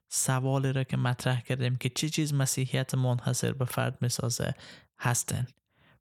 سوالی را که مطرح کردیم که چه چی چیز مسیحیت منحصر به فرد می سازه هستن